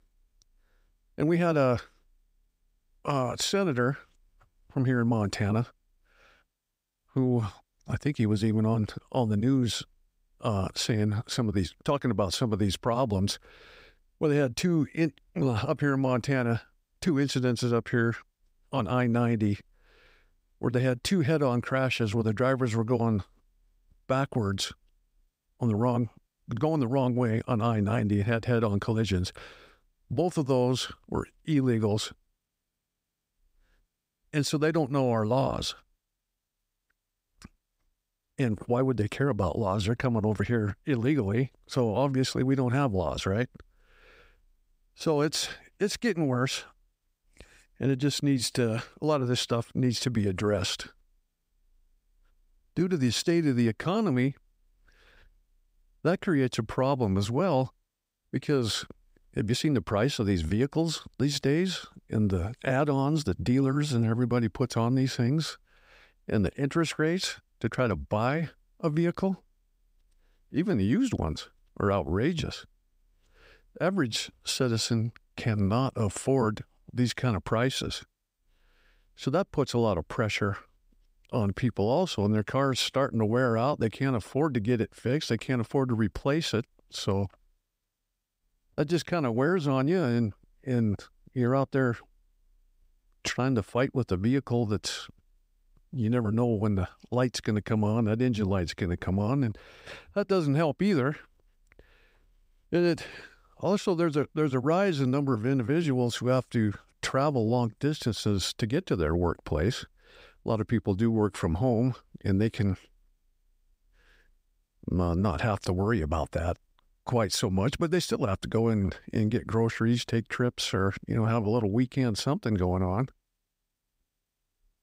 and we had a a senator from here in Montana who I think he was even on on the news uh, saying some of these, talking about some of these problems. Well, they had two uh, up here in Montana. Two incidences up here on I-90 where they had two head on crashes where the drivers were going backwards on the wrong going the wrong way on I ninety and had head on collisions. Both of those were illegals. And so they don't know our laws. And why would they care about laws? They're coming over here illegally. So obviously we don't have laws, right? So it's it's getting worse. And it just needs to a lot of this stuff needs to be addressed. Due to the state of the economy, that creates a problem as well. Because have you seen the price of these vehicles these days and the add-ons that dealers and everybody puts on these things? And the interest rates to try to buy a vehicle? Even the used ones are outrageous. The average citizen cannot afford these kind of prices, so that puts a lot of pressure on people, also, and their cars starting to wear out. They can't afford to get it fixed. They can't afford to replace it. So that just kind of wears on you, and and you're out there trying to fight with a vehicle that's. You never know when the lights going to come on. That engine light's going to come on, and that doesn't help either. And it. Also, there's a there's a rise in number of individuals who have to travel long distances to get to their workplace. A lot of people do work from home, and they can uh, not have to worry about that quite so much. But they still have to go and and get groceries, take trips, or you know have a little weekend something going on.